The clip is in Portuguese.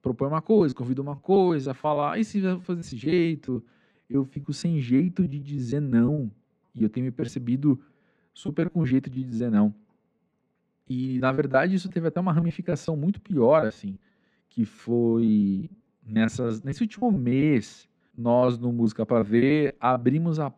propõe uma coisa, convida uma coisa, fala, aí você vai fazer desse jeito. Eu fico sem jeito de dizer não, e eu tenho me percebido super com jeito de dizer não. E na verdade isso teve até uma ramificação muito pior assim, que foi nessas, nesse último mês, nós no Música para Ver abrimos a